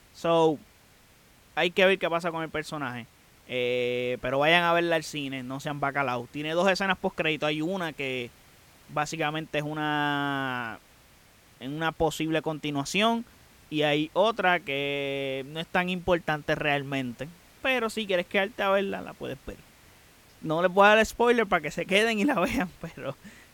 So, hay que ver qué pasa con el personaje. Eh, pero vayan a verla al cine, no sean bacalaos. Tiene dos escenas post crédito. Hay una que básicamente es una, en una posible continuación. Y hay otra que no es tan importante realmente. Pero si quieres quedarte a verla, la puedes ver. No les voy a dar spoiler para que se queden y la vean, pero